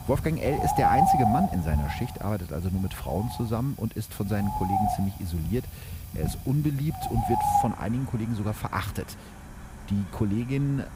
Wolfgang L ist der einzige Mann in seiner Schicht, arbeitet also nur mit Frauen zusammen und ist von seinen Kollegen ziemlich isoliert. Er ist unbeliebt und wird von einigen Kollegen sogar verachtet. Die Kolleginnen